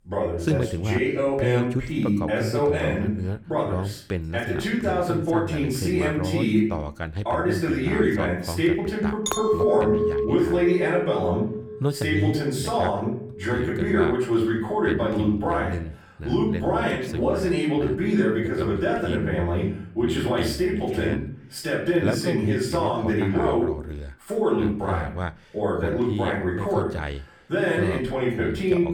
Brothers. That's J O M P S O N Brothers. At the 2014 CMT Artist of the Year event, Stapleton performed with Lady Antebellum, Stapleton's song, Drink a Beer, which was recorded by Luke Bryant. Luke Bryant wasn't able to be there because of a death in the family, which is why Stapleton. Stepped in to sing his song that he wrote for Luke Bryant, or that Luke Bryant recorded. Then in 2015,